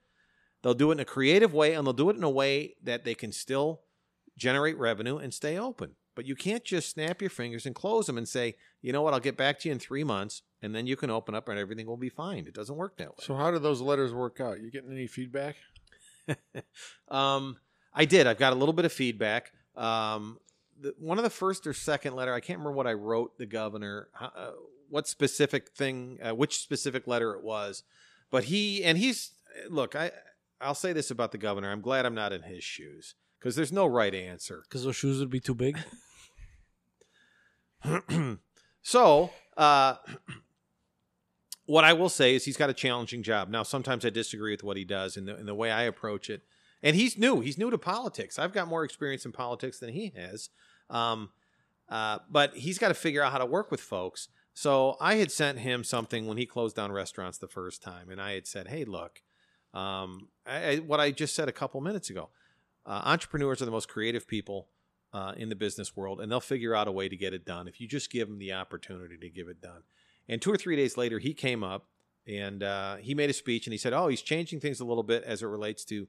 they'll do it in a creative way and they'll do it in a way that they can still. Generate revenue and stay open, but you can't just snap your fingers and close them and say, "You know what? I'll get back to you in three months, and then you can open up and everything will be fine." It doesn't work that way. So, how do those letters work out? You getting any feedback? um, I did. I've got a little bit of feedback. Um, the, one of the first or second letter, I can't remember what I wrote the governor. Uh, what specific thing? Uh, which specific letter it was? But he and he's look. I I'll say this about the governor. I'm glad I'm not in his shoes. Because there's no right answer. Because those shoes would be too big. so, uh, what I will say is, he's got a challenging job. Now, sometimes I disagree with what he does and in the, in the way I approach it. And he's new. He's new to politics. I've got more experience in politics than he has. Um, uh, but he's got to figure out how to work with folks. So, I had sent him something when he closed down restaurants the first time. And I had said, hey, look, um, I, I, what I just said a couple minutes ago. Uh, entrepreneurs are the most creative people uh, in the business world and they'll figure out a way to get it done if you just give them the opportunity to give it done and two or three days later he came up and uh, he made a speech and he said oh he's changing things a little bit as it relates to